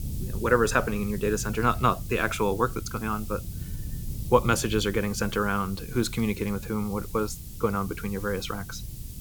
you know, whatever is happening in your data center not, not the actual work that's going on but what messages are getting sent around who's communicating with whom what was going on between your various racks